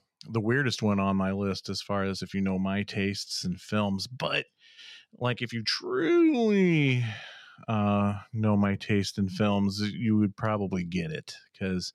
the weirdest one on my list as far as if you know my tastes in films, but like if you truly uh know my taste in films, you would probably get it. Cause